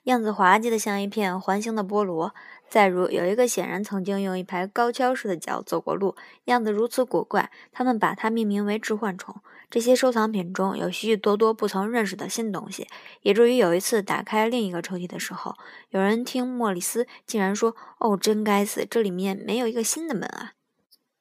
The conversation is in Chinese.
样子滑稽的像一片环形的菠萝。再如有一个显然曾经用一排高跷式的脚走过路，样子如此古怪，他们把它命名为“置换虫”。这些收藏品中有许许多多不曾认识的新东西，以至于有一次打开另一个抽屉的时候，有人听莫里斯竟然说：“哦，真该死，这里面没有一个新的门啊！”